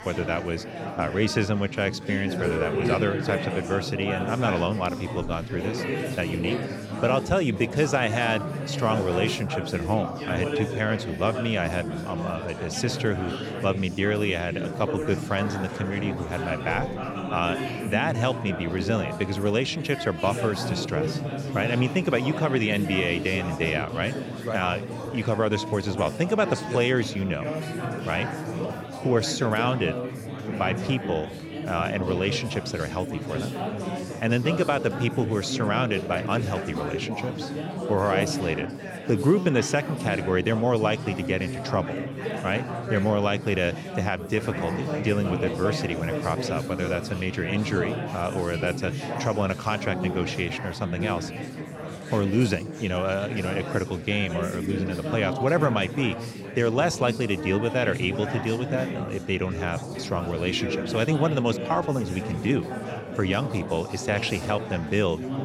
whether that was uh, racism which i experienced whether that was yeah. other types of adversity and i'm not alone a lot of people have gone through this not unique yeah. but i'll tell you because i had strong relationships at home i had two parents who loved me i had um, a, a sister who loved me dearly i had a couple good friends in the community who had my back uh, that helped me be resilient because relationships are buffers to stress Right? I mean, think about it. you cover the NBA day in and day out, right? right. Uh, you cover other sports as well. Think about yes. the players yep. you know, right, who are surrounded by people uh, and relationships that are healthy for them. And then think about the people who are surrounded by unhealthy relationships or are isolated. The group in the second category, they're more likely to get into trouble. Right. They're more likely to to have difficulty dealing with adversity when it crops up, whether that's a major injury uh, or that's a trouble in a contract negotiation or something mm. else or losing, you know, a, you know, a critical game or, or losing in the playoffs, whatever it might be. They're less likely to deal with that or able to deal with that if they don't have a strong relationship. So I think one of the most powerful things we can do for young people is to actually help them build